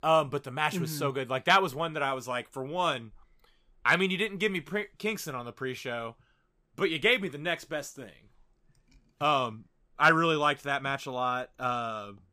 um but the match mm-hmm. was so good like that was one that i was like for one i mean you didn't give me pre- kingston on the pre-show but you gave me the next best thing um i really liked that match a lot